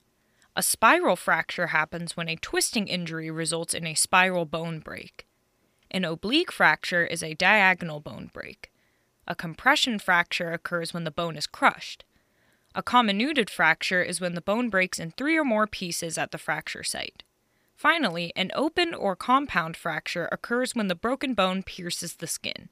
A spiral fracture happens when a twisting injury results in a spiral bone break. An oblique fracture is a diagonal bone break. A compression fracture occurs when the bone is crushed. A comminuted fracture is when the bone breaks in three or more pieces at the fracture site. Finally, an open or compound fracture occurs when the broken bone pierces the skin.